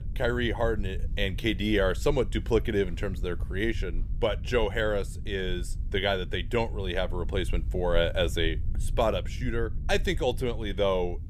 Kyrie, Harden, and KD are somewhat duplicative in terms of their creation, but Joe Harris is the guy that they don't really have a replacement for uh, as a spot up shooter. I think ultimately, though